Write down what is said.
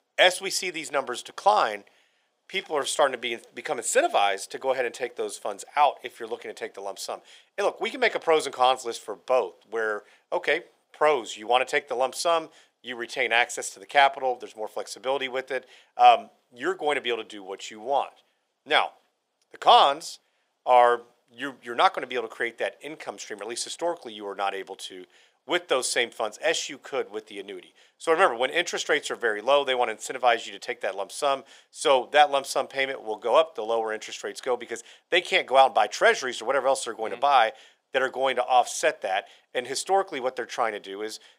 as we see these numbers decline People are starting to be, become incentivized to go ahead and take those funds out if you're looking to take the lump sum. Hey, look, we can make a pros and cons list for both where, okay, pros, you want to take the lump sum, you retain access to the capital, there's more flexibility with it. Um, you're going to be able to do what you want. Now, the cons are you're not going to be able to create that income stream, or at least historically, you are not able to. With those same funds as you could with the annuity. So remember, when interest rates are very low, they want to incentivize you to take that lump sum. So that lump sum payment will go up the lower interest rates go because they can't go out and buy treasuries or whatever else they're going mm-hmm. to buy that are going to offset that. And historically, what they're trying to do is